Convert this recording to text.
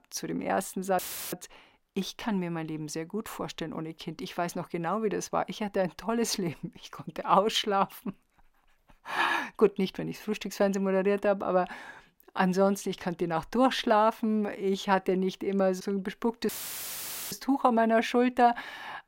zu dem ersten Satz, ich kann mir mein Leben sehr gut vorstellen ohne Kind. Ich weiß noch genau, wie das war. Ich hatte ein tolles Leben. Ich konnte ausschlafen. gut, nicht, wenn ich das Frühstücksfernsehen moderiert habe, aber ansonsten, ich konnte die Nacht durchschlafen. Ich hatte nicht immer so ein bespucktes Tuch an meiner Schulter.